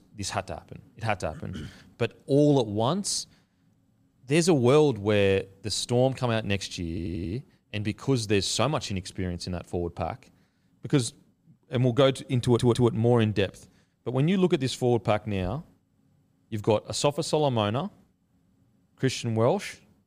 this had to happen. It had to happen. But all at once, there's a world where the storm come out next year, and because there's so much inexperience in that forward pack, because, and we'll go to, into it more in depth. But when you look at this forward pack now, you've got Asafa Solomona, Christian Welsh,